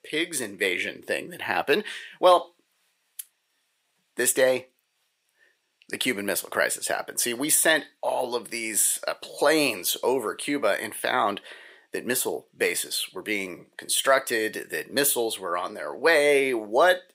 Pigs invasion thing that happened. Well, this day, the Cuban Missile Crisis happened. See, we sent all of these uh, planes over Cuba and found that missile bases were being constructed, that missiles were on their way. What